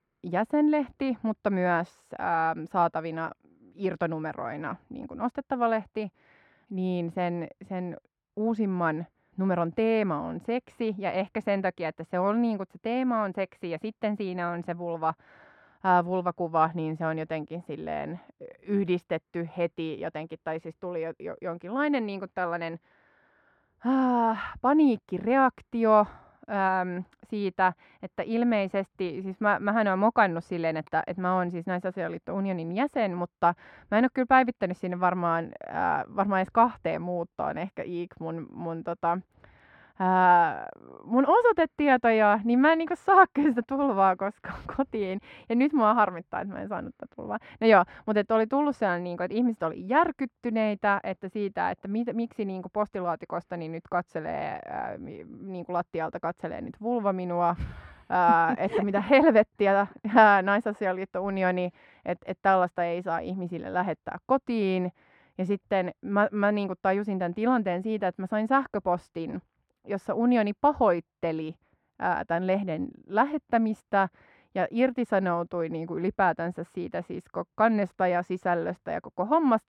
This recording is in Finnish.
jäsenlehti, mutta myös äm, saatavina irtonumeroina niin kuin ostettava lehti, niin sen, sen uusimman Numeron teema on seksi ja ehkä sen takia, että se on niin kun se teema on seksi ja sitten siinä on se vulva, ää, vulvakuva, niin se on jotenkin silleen yhdistetty heti jotenkin. Tai siis tuli jo, jo, jonkinlainen niin tällainen, äh, paniikkireaktio siitä, että ilmeisesti, siis mä, mähän on mokannut silleen, että, että mä oon siis naisasioliitto unionin jäsen, mutta mä en oo kyllä päivittänyt sinne varmaan, äh, varmaan edes kahteen muuttoon ehkä iik mun, mun tota, Uh, mun osoitetietoja, niin mä en uh, saa kyllä sitä tulvaa koskaan kotiin. Ja nyt mua harmittaa, että mä en saanut tätä tulvaa. No, joo, mutta oli tullut siellä, niinku, että ihmiset oli järkyttyneitä, että siitä, että mit, miksi niinku postilaatikosta niin nyt katselee, uh, niin kuin lattialta katselee nyt vulva minua. uh, että mitä helvettiä uh, unioni, että et tällaista ei saa ihmisille lähettää kotiin. Ja sitten mä, mä niinku, tajusin tämän tilanteen siitä, että mä sain sähköpostin jossa unioni pahoitteli ää, tämän lehden lähettämistä ja irtisanoutui niin kuin ylipäätänsä siitä siis koko kannesta ja sisällöstä ja koko